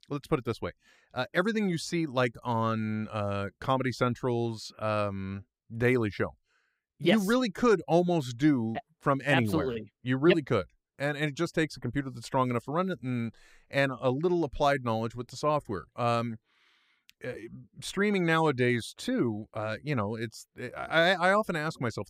let's put it this way. Uh, everything you see like on, uh, comedy central's, um, daily show. Yes. You really could almost do from anywhere. Absolutely. You really yep. could. And, and it just takes a computer that's strong enough to run it. And, and a little applied knowledge with the software. Um, uh, streaming nowadays, too. Uh, you know, it's, it, I, I often ask myself